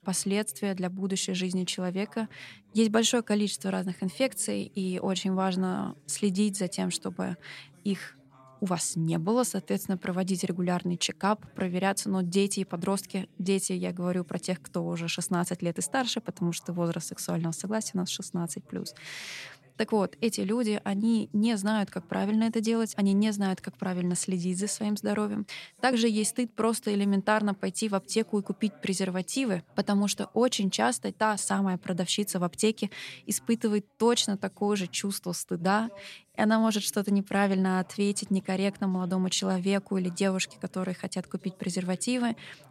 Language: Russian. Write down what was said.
последствие для будущей жизни человека. Есть большое количество разных инфекций, и очень важно следить за тем, чтобы их у вас не было, соответственно, проводить регулярный чекап, проверяться, но дети и подростки, дети, я говорю про тех, кто уже 16 лет и старше, потому что возраст сексуального согласия у нас 16 плюс. Так вот, эти люди, они не знают, как правильно это делать, они не знают, как правильно следить за своим здоровьем. Также есть стыд просто элементарно пойти в аптеку и купить презервативы, потому что очень часто та самая продавщица в аптеке испытывает точно такое же чувство стыда и она может что-то неправильно ответить некорректно молодому человеку или девушке, которые хотят купить презервативы,